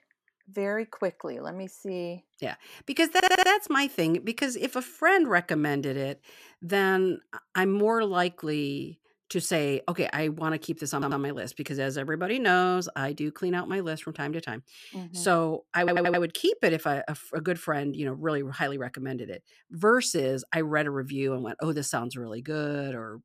very quickly let me see yeah because that's my thing because if a friend recommended it then i'm more likely to say okay i want to keep this on my list because as everybody knows i do clean out my list from time to time mm-hmm. so i would keep it if I, a, a good friend you know really highly recommended it versus i read a review and went oh this sounds really good or